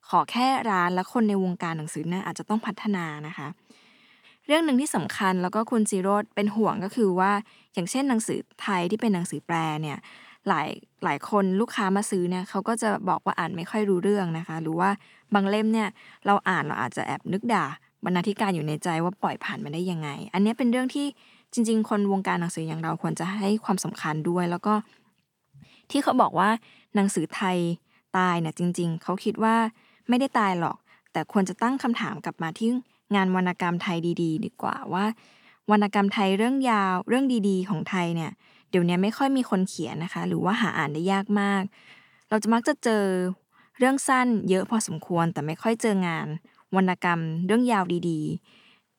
ขอแค่ร้านและคนในวงการหนังสือเนี่ยอาจจะต้องพัฒนานะคะเรื่องหนึ่งที่สําคัญแล้วก็คุณจีโรดเป็นห่วงก็คือว่าอย่างเช่นหนังสือไทยที่เป็นหนังสือแปลเนี่ยหลายหลายคนลูกค้ามาซื้อเนี่ยเขาก็จะบอกว่าอ่านไม่ค่อยรู้เรื่องนะคะหรือว่าบางเล่มเนี่ยเราอาร่านเราอาจจะแอบนึกดา่าบรรณาธิการอยู่ในใจว่าปล่อยผ่านมาได้ยังไงอันนี้เป็นเรื่องที่จริงๆคนวงการหนังสืออย่างเราควรจะให้ความสําคัญด้วยแล้วก็ที่เขาบอกว่าหนังสือไทยตายเน่ยจริงๆเขาคิดว่าไม่ได้ตายหรอกแต่ควรจะตั้งคําถามกลับมาที่งานวรรณกรรมไทยดีๆด,ดีกว่าว่าวรรณกรรมไทยเรื่องยาวเรื่องดีๆของไทยเนี่ยเดี๋ยวนี้ไม่ค่อยมีคนเขียนนะคะหรือว่าหาอ่านได้ยากมากเราจะมักจะเจอเรื่องสั้นเยอะพอสมควรแต่ไม่ค่อยเจองานวรรณกรรมเรื่องยาวดี